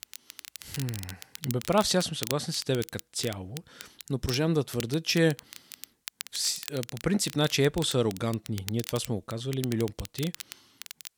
Бе прав си, аз съм съгласен с тебе като цяло, но продължавам да твърда, че по принцип, значи Apple са арогантни. Ние това сме оказвали милион пъти.